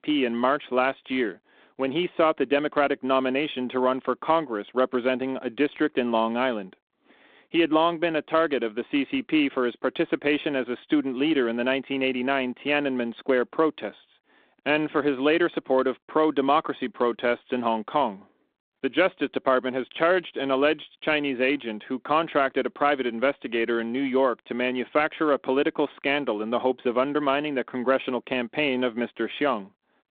in March last year when he sought the Democratic nomination to run for Congress representing a district in Long Island. He had long been a target of the CCP for his participation as a student leader in the 1989 Tiananmen Square protests and for his later support of pro democracy protests in Hong Kong. The Justice Department has charged an alleged Chinese agent who contracted a private investigator in New York to manufacture a political scandal in the hopes of undermining the congressional campaign of Mr. Xiong.